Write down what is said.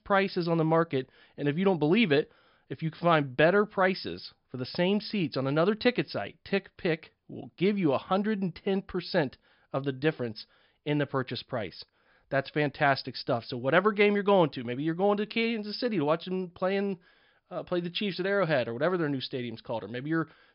prices on the market and if you don't believe it if you find better prices for the same seats on another ticket site tick pick will give you a hundred and ten percent of the difference in the purchase price that's fantastic stuff so whatever game you're going to maybe you're going to kansas city to watch them playing uh, play the Chiefs at Arrowhead or whatever their new stadium's called. Or maybe you're